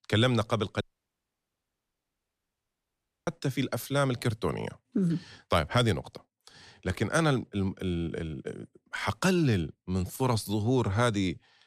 تكلمنا قبل قليل حتى في الأفلام الكرتونية. طيب هذه نقطة. لكن أنا الـ الـ الـ حقلل من فرص ظهور هذه